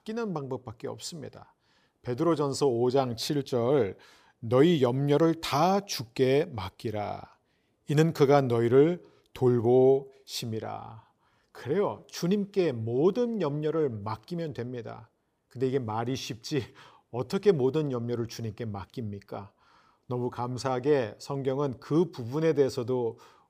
방법밖에 없습니다. 베드로전서 5장 7절 너희 염려를 다 주께 맡기라. 이는 그가 너희를 돌보심이라. 그래요. 주님께 모든 염려를 맡기면 됩니다. 근데 이게 말이 쉽지 어떻게 모든 염려를 주님께 맡깁니까? 너무 감사하게 성경은 그 부분에 대해서도